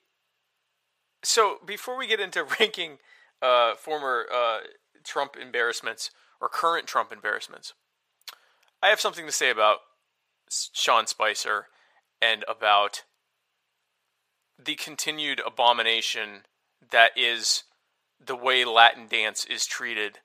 So before we get into ranking uh, former uh, Trump embarrassments or current Trump embarrassments, I have something to say about Sean Spicer and about the continued abomination that is the way Latin dance is treated